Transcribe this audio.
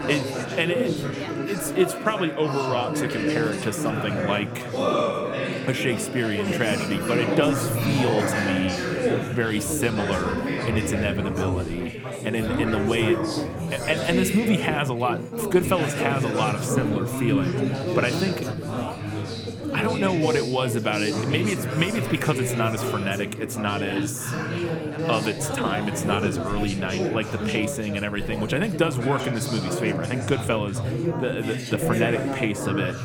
it and it, it's it's probably overwrought to compare it to something like a Shakespearean tragedy. But mm-hmm. it does feel to me very similar in its inevitability and in in the way it and, and this movie has a lot. Goodfellas has a lot of similar feelings, but I think I don't know what it was about it. Maybe it's maybe it's because it's not as frenetic. It's not as. Of its time, it's not as early 90, like the mm-hmm. pacing and everything, which I think does work in this movie's favor. I think Goodfellas, the, the the frenetic pace of it,